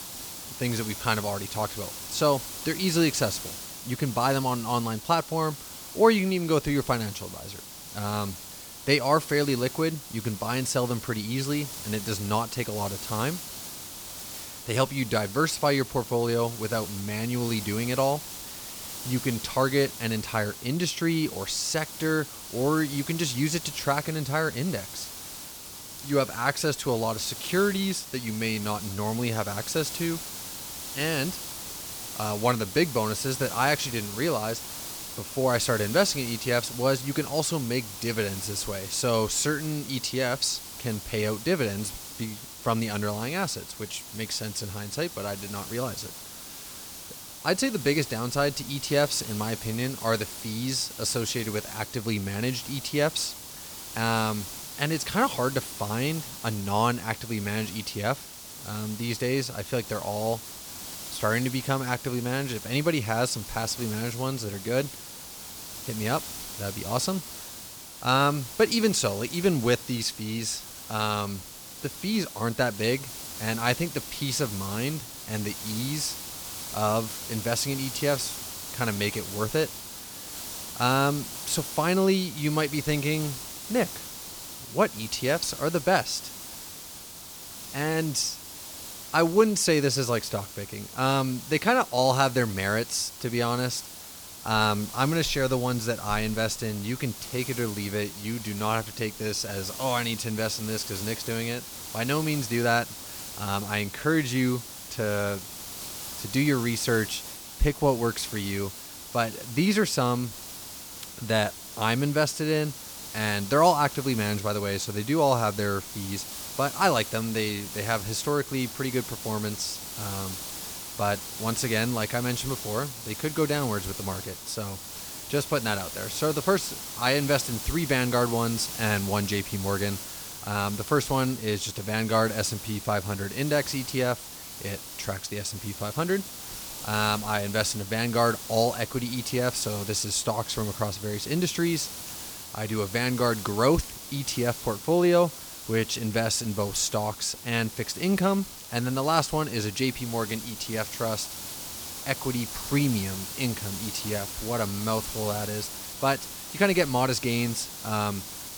things that we've kind of already talked about. So they're easily accessible. You can buy them on an online platform, or you can even go through your financial advisor. Um, they are fairly liquid. You can buy and sell them pretty easily, and it does not take a lot of time. They help you diversify your portfolio without manually doing it all. You can target an entire industry or sector, or you can just use it to track an entire index. You have access to a lot of securities that you may not normally have access to. And uh, one of the big bonuses that I actually didn't realize, before i started investing in etfs was you can also make dividends this way so certain etfs can pay out dividends from the underlying assets which makes sense in hindsight but i did not realize it i'd say the biggest downside to etfs in my opinion are the fees associated with actively managed etfs um, and it's kind of hard to find a non-actively managed etf um, these days i feel like they're all Starting to become actively managed. If anybody has some passively managed ones that are good, hit me up. That'd be awesome. Um, but even so, even with these fees, um, the fees aren't that big. And I think the peace of mind and the ease of investing in ETFs kind of make it worth it. Um, so finally, you might be thinking, Nick, what ETFs are the best? And i wouldn't say this is like stock picking um, they kind of all have their merits to be honest um, i'm going to share the ones that i invest in you can take it or leave it you do not have to take this as oh i need to invest in this because nick's doing it by no means do that um, i encourage you to to do your research pick what works for you but these are some that i'm invested in and they're all actively managed by the way so they do all have their fees but i like them they, they have historically pretty good performance um, but once again like i mentioned before they could go downwards with the market so just putting that out there so the first i invest in three vanguard ones and one jp morgan um, the first one is just a vanguard s&p 500 index etf it tracks the s&p 500 um, i invest in a vanguard all equity etf so this is stocks from across various industries i do a vanguard growth etf portfolio which invests in both stocks and fixed income, and then the last one is a J.P. Morgan ETF Trust Equity Premium Income ETF. What a mouthful that is! But you kind of get modest gains. Um,